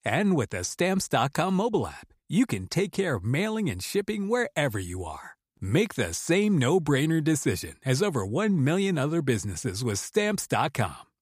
And with the Stamps.com mobile app, you can take care of mailing and shipping wherever you are. Make the same no brainer decision as over 1 million other businesses with Stamps.com.